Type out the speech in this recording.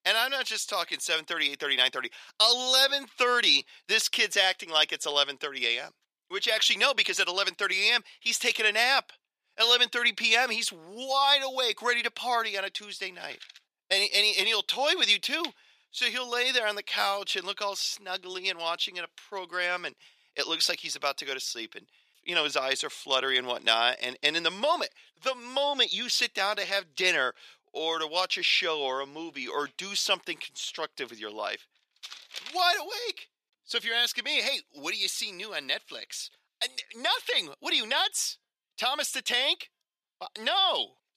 and i'm not just talking 7.38 9.30 11.30 this kid's acting like it's 11.30 am which actually no because at 11.30 am he's taking a nap at 11.30 pm he's wide awake ready to party on a tuesday night and, and, he, and he'll toy with you too so he'll lay there on the couch and look all snuggly and watching in a program and it looks like he's about to go to sleep and you know his eyes are fluttery and whatnot and, and in the moment the moment you sit down to have dinner or to watch a show or a movie or do something constructive with your life. Wide awake. So if you're asking me, hey, what do you see new on Netflix? Uh, n- nothing. What are you, nuts? Thomas the Tank? Uh, no.